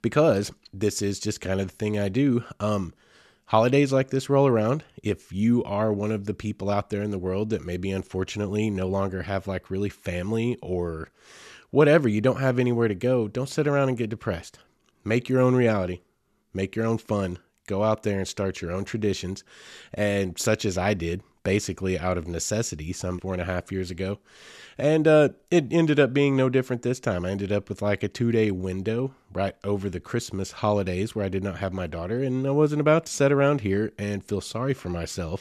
because this is just kind of the thing i do um Holidays like this roll around. If you are one of the people out there in the world that maybe unfortunately no longer have like really family or whatever, you don't have anywhere to go, don't sit around and get depressed. Make your own reality, make your own fun, go out there and start your own traditions, and such as I did basically out of necessity some four and a half years ago and uh it ended up being no different this time i ended up with like a 2 day window right over the christmas holidays where i did not have my daughter and i wasn't about to sit around here and feel sorry for